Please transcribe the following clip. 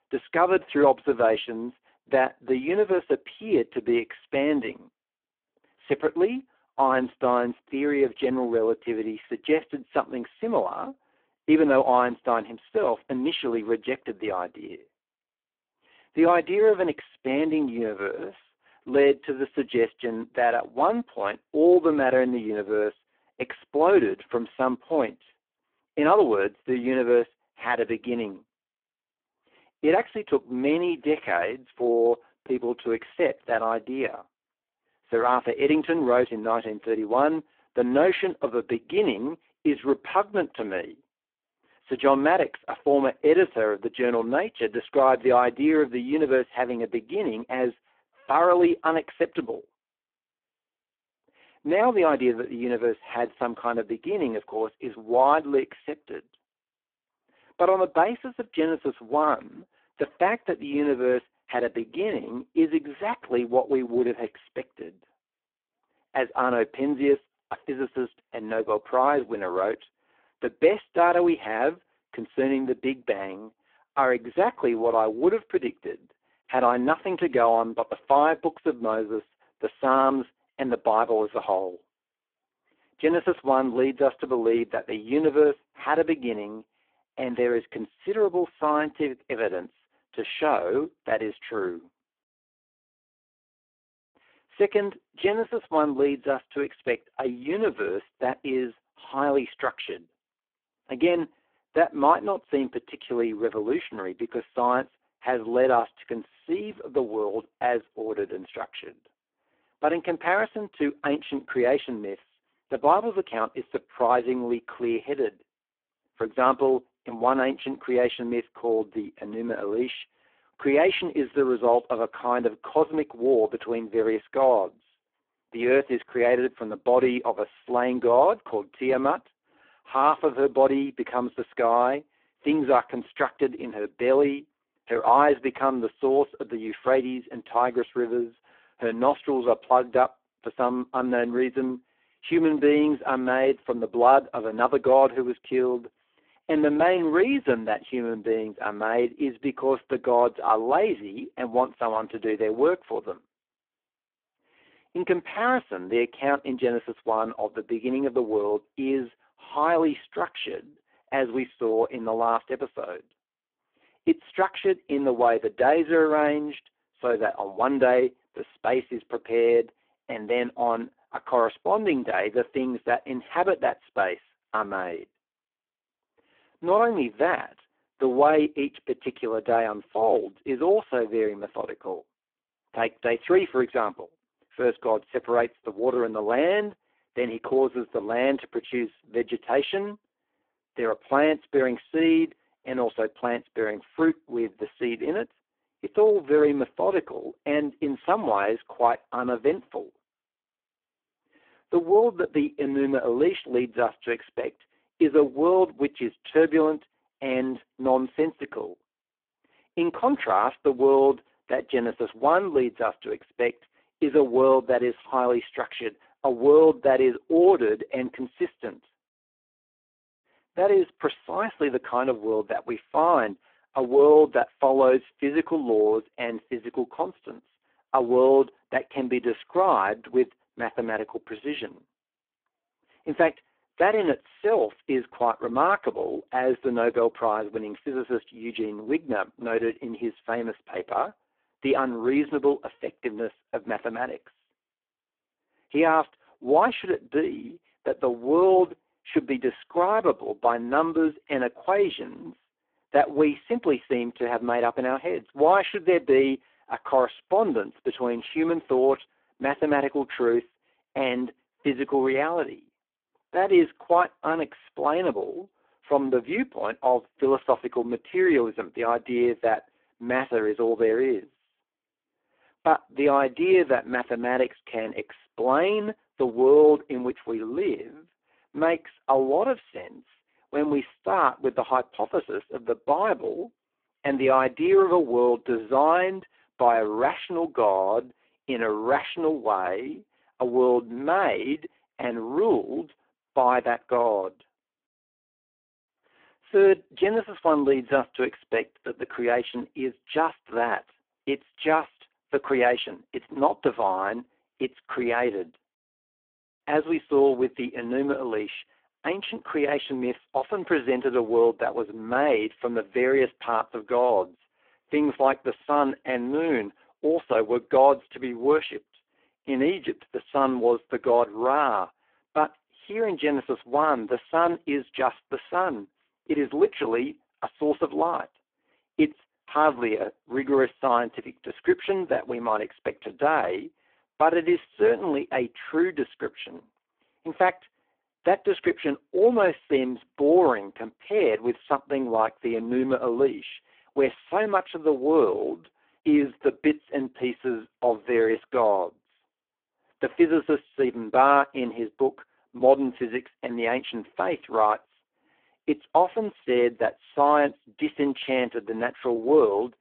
discovered through observations that the universe appeared to be expanding. Separately, Einstein's theory of general relativity suggested something similar, even though Einstein himself initially rejected the idea. The idea of an expanding universe led to the suggestion that at one point all the matter in the universe exploded from some point. In other words, the universe had a beginning. It actually took many decades for people to accept that idea. Sir Arthur Eddington wrote in 1931, The notion of a beginning is repugnant to me. Sir John Maddox, a former editor of the journal Nature, described the idea of the universe having a beginning as thoroughly unacceptable. Now, the idea that the universe had some kind of beginning, of course, is widely accepted. But on the basis of Genesis 1, the fact that the universe had a beginning is exactly what we would have expected. As Arno Penzias, a physicist and Nobel Prize winner, wrote, the best data we have concerning the Big Bang are exactly what I would have predicted had I nothing to go on but the five books of Moses, the Psalms, and the Bible as a whole. Genesis 1 leads us to believe that the universe had a beginning, and there is considerable scientific evidence. To show that is true. Second, Genesis 1 leads us to expect a universe that is highly structured. Again, that might not seem particularly revolutionary because science has led us to conceive of the world as ordered and structured. But in comparison to ancient creation myths, the Bible's account is surprisingly clear headed. For example, in one ancient creation myth called the Enuma Elish, creation is the result of a kind of cosmic war between various gods. The earth is created from the body of a slain god called Tiamat. Half of her body becomes the sky. Things are constructed in her belly. Her eyes become the source of the Euphrates and Tigris rivers. Her nostrils are plugged up for some unknown reason. Human beings are made from the blood of another god who was killed. And the main reason that human beings are made is because the gods are lazy and want someone to do their work for them. In comparison, the account in Genesis 1 of the beginning of the world is highly structured, as we saw in the last episode. It's structured in the way the days are arranged, so that on one day the space is prepared, and then on a corresponding day the things that inhabit that space are made. Not only that, the way each particular day unfolds is also very methodical. Take day three, for example. First, God separates the water and the land, then, He causes the land to produce vegetation. There are plants bearing seed, and also plants bearing fruit with the seed in it. It's all very methodical and, in some ways, quite uneventful. The world that the Enuma Elish leads us to expect. Is a world which is turbulent and nonsensical. In contrast, the world that Genesis 1 leads us to expect is a world that is highly structured, a world that is ordered and consistent. That is precisely the kind of world that we find, a world that follows physical laws and physical constants, a world that can be described with mathematical precision. In fact, that in itself is quite remarkable, as the Nobel Prize winning physicist Eugene Wigner noted in his famous paper, The Unreasonable Effectiveness of Mathematics. He asked, Why should it be that the world should be describable by numbers and equations that we simply seem to have made up in our heads? Why should there be a correspondence between human thought, mathematical truth, and physical reality? That is quite unexplainable from the viewpoint of philosophical materialism, the idea that matter is all there is. But the idea that mathematics can explain the world in which we live makes a lot of sense when we start with the hypothesis of the Bible and the idea of a world designed by a rational God in a rational way, a world made and ruled. By that God. Third, Genesis 1 leads us to expect that the creation is just that. It's just the creation. It's not divine, it's created. As we saw with the Enuma Elish, ancient creation myths often presented a world that was made from the various parts of gods. Things like the sun and moon also were gods to be worshipped. In Egypt, the sun was the god Ra, but here in Genesis 1, the sun is just the sun. It is literally a source of light. It's hardly a rigorous scientific description that we might expect today, but it is certainly a true description. In fact, that description almost seems boring compared with something like the Enuma Elish, where so much of the world is the bits and pieces of various gods. The physicist Stephen Barr, in his book, Modern physics and the ancient faith writes, It's often said that science disenchanted the natural world